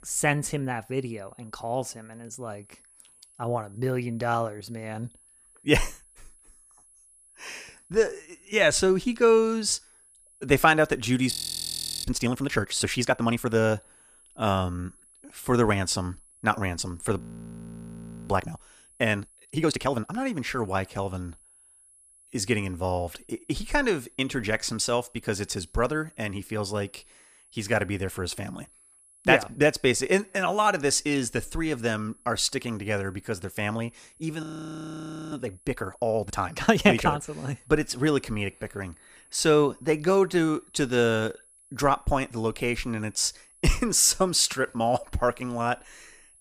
sends him that video and calls him and is like, "I want a million dollars, man." Yeah. the yeah, so he goes. They find out that Judy's been stealing from the church, so she's got the money for the um for the ransom not ransom for the blackmail and he goes to kelvin i'm not even sure why kelvin is getting involved he kind of interjects himself because it's his brother and he feels like he's got to be there for his family that's yeah. that's basic and, and a lot of this is the three of them are sticking together because they're family even though they bicker all the time yeah, with each constantly. Other. but it's really comedic bickering so they go to to the drop point the location and it's in some strip mall parking lot,